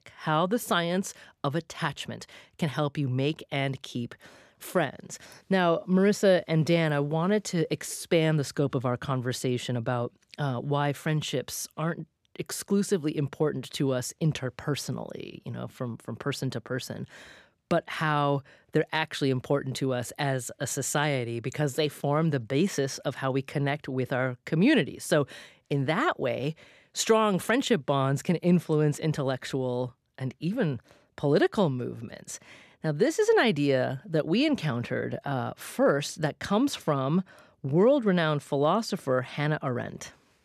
how the science of attachment can help you make and keep friends now marissa and dan i wanted to expand the scope of our conversation about uh, why friendships aren't exclusively important to us interpersonally you know from, from person to person but how they're actually important to us as a society because they form the basis of how we connect with our communities. So, in that way, strong friendship bonds can influence intellectual and even political movements. Now, this is an idea that we encountered uh, first that comes from world renowned philosopher Hannah Arendt.